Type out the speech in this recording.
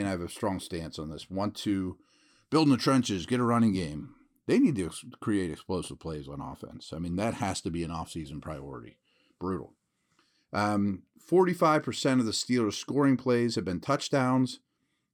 I have a strong stance on this, want to. Building the trenches, get a running game. They need to ex- create explosive plays on offense. I mean, that has to be an off-season priority. Brutal. Forty-five um, percent of the Steelers' scoring plays have been touchdowns.